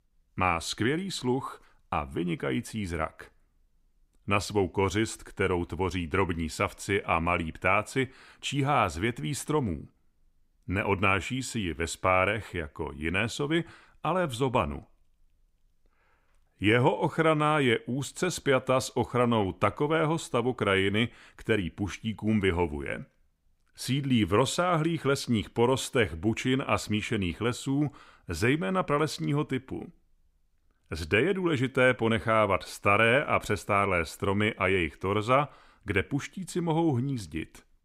Má skvělý sluch a vynikající zrak. Na svou kořist, kterou tvoří drobní savci a malí ptáci, číhá z větví stromů. Neodnáší si ji ve spárech jako jiné sovy, ale v zobanu. Jeho ochrana je úzce spjata s ochranou takového stavu krajiny, který puštíkům vyhovuje. Sídlí v rozsáhlých lesních porostech bučin a smíšených lesů, zejména pralesního typu. Zde je důležité ponechávat staré a přestárlé stromy a jejich torza, kde puštíci mohou hnízdit.